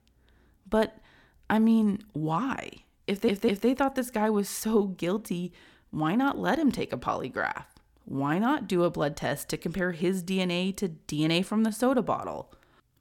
But I mean, why? If they thought this guy was so guilty, why not let him take a polygraph? Why not do a blood test to compare his DNA to DNA from the soda bottle?